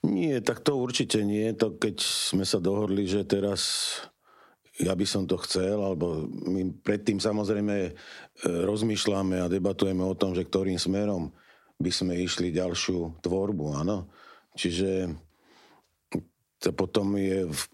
Nie, tak to určite nie. To keď sme sa dohodli, že teraz ja by som to chcel alebo my predtým samozrejme rozmýšľame a debatujeme o tom, že ktorým smerom by sme išli ďalšiu tvorbu, áno. Čiže to potom je v,